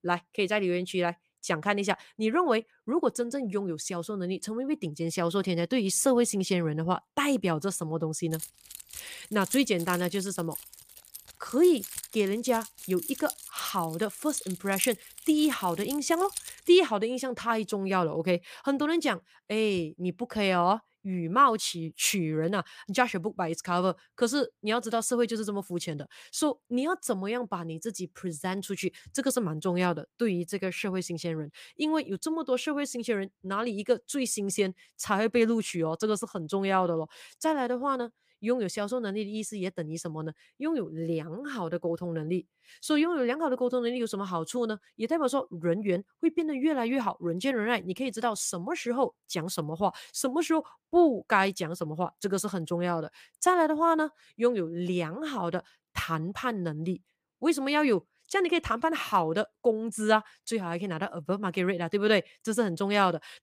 来，可以在留言区来讲看一下。你认为，如果真正拥有销售能力，成为一位顶尖销售天才，对于社会新鲜人的话，代表着什么东西呢？那最简单的就是什么？可以给人家有一个好的 first impression，第一好的印象咯。第一好的印象太重要了。OK，很多人讲，哎，你不可以哦，以貌取取人呐、啊。just look by its cover。可是你要知道，社会就是这么肤浅的。So，你要怎么样把你自己 present 出去，这个是蛮重要的。对于这个社会新鲜人，因为有这么多社会新鲜人，哪里一个最新鲜才会被录取哦？这个是很重要的咯。再来的话呢？拥有销售能力的意思也等于什么呢？拥有良好的沟通能力。所以，拥有良好的沟通能力有什么好处呢？也代表说，人员会变得越来越好，人见人爱。你可以知道什么时候讲什么话，什么时候不该讲什么话，这个是很重要的。再来的话呢，拥有良好的谈判能力，为什么要有？这样你可以谈判好的工资啊，最好还可以拿到 a v e t r m a r g e r a t 啊，对不对？这是很重要的